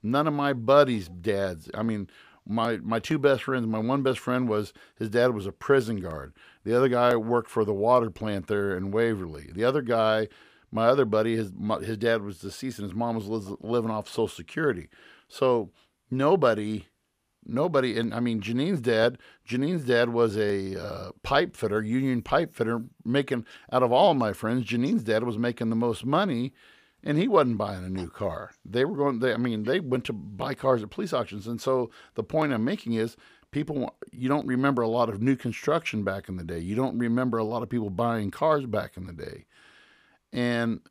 None of my buddies' dads. I mean, my my two best friends. My one best friend was his dad was a prison guard. The other guy worked for the water plant there in Waverly. The other guy. My other buddy, his, my, his dad was deceased and his mom was li- living off Social Security. So nobody, nobody, and I mean, Janine's dad, Janine's dad was a uh, pipe fitter, union pipe fitter, making, out of all my friends, Janine's dad was making the most money and he wasn't buying a new car. They were going, they, I mean, they went to buy cars at police auctions. And so the point I'm making is people, you don't remember a lot of new construction back in the day. You don't remember a lot of people buying cars back in the day and